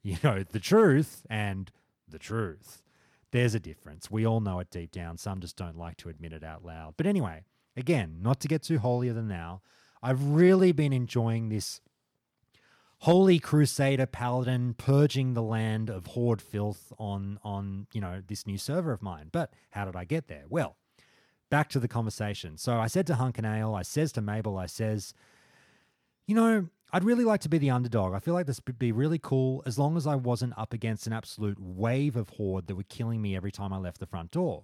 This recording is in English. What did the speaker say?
you know the truth and the truth there's a difference we all know it deep down, some just don't like to admit it out loud, but anyway, again, not to get too holier than now, I've really been enjoying this. Holy Crusader Paladin purging the land of horde filth on, on you know, this new server of mine. But how did I get there? Well, back to the conversation. So I said to Hunk and Ale, I says to Mabel, I says, you know, I'd really like to be the underdog. I feel like this would be really cool as long as I wasn't up against an absolute wave of horde that were killing me every time I left the front door.